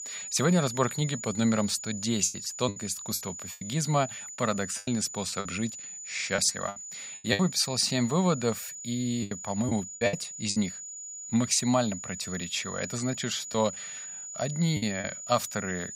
Сегодня разбор книги под номером 110. Тонкость куста пофигизма. Парадоксальный способ жить счастливо. Я выписал 7 выводов, и, по-моему, 5 из них. Максимально противоречиво. Это значит, что одни авторы